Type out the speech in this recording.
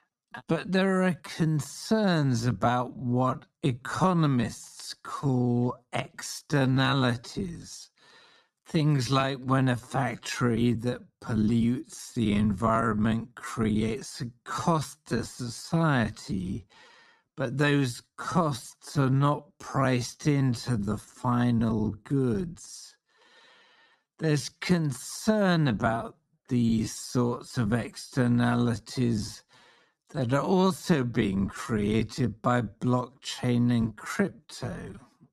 But there are concerns about what economists call externalities things like when a factory that pollutes the environment creates a cost to society, but those costs are not priced into the final goods. There's concern about these sorts of externalities that are also being created by blockchain and crypto,